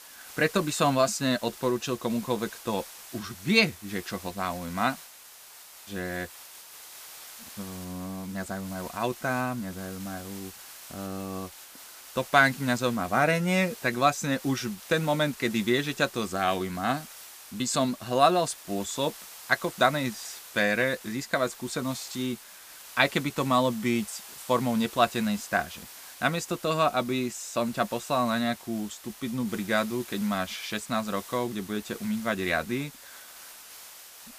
preto by som vlastne odporúčil komukolvek, kto už vie, že čo ho zaujíma, že uh, mňa zaujímajú autá, mňa zaujímajú uh, topánky, mňa zaujímajú varenie, tak vlastne už v ten moment, kedy vie, že ťa to zaujíma, by som hľadal spôsob, ako v danej sfére získavať skúsenosti aj keby to malo byť formou neplatenej stáže. Namiesto toho, aby som ťa poslal na nejakú stupidnú brigádu, keď máš 16 rokov, kde budete umývať riady,